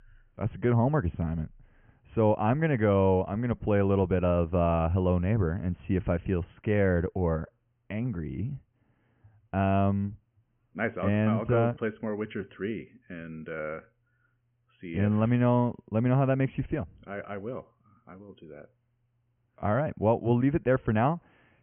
That's a good homework assignment. So I'm gonna go. I'm gonna play a little bit of uh, Hello Neighbor and see if I feel scared or angry. Um, nice. I'll, and, I'll go uh, play some more Witcher Three and uh, see. And let me know. Let me know how that makes you feel. I, I will. I will do that. All right. Well, we'll leave it there for now.